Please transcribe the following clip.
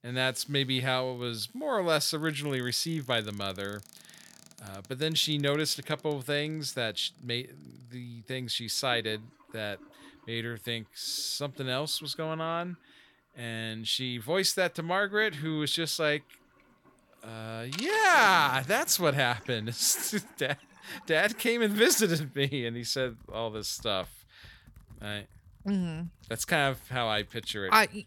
and that's maybe how it was more or less originally received by the mother, uh, but then she noticed a couple of things that made the things she cited that made her think something else was going on. And she voiced that to Margaret, who was just like, uh "Yeah, that's what happened. dad, dad came and visited me, and he said all this stuff." All right? Mm-hmm. That's kind of how I picture it. I